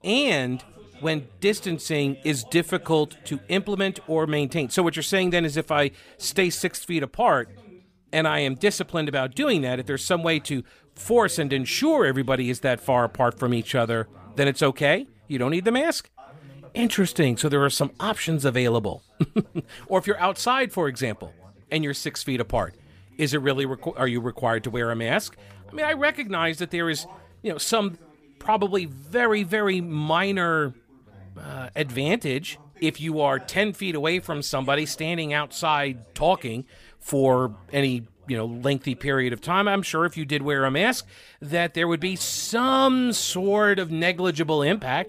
and when distancing is difficult to implement or maintain. So what you're saying then is if i stay 6 feet apart and i am disciplined about doing that if there's some way to force and ensure everybody is that far apart from each other then it's okay, you don't need the mask? Interesting. So there are some options available. or if you're outside, for example, and you're 6 feet apart, is it really requ- are you required to wear a mask? I mean, i recognize that there is, you know, some probably very very minor uh, advantage if you are 10 feet away from somebody standing outside talking for any you know lengthy period of time i'm sure if you did wear a mask that there would be some sort of negligible